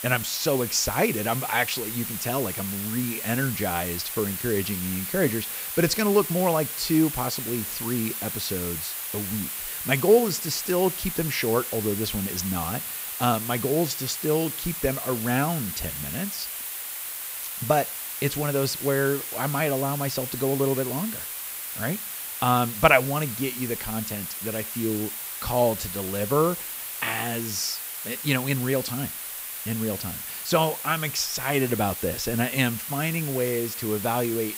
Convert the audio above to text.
And I'm so excited. I'm actually, you can tell, like I'm re energized for encouraging the encouragers, but it's going to look more like two, possibly three episodes a week. My goal is to still keep them short, although this one is not. Uh, my goal is to still keep them around 10 minutes. But it's one of those where i might allow myself to go a little bit longer right um, but i want to get you the content that i feel called to deliver as you know in real time in real time so i'm excited about this and i am finding ways to evaluate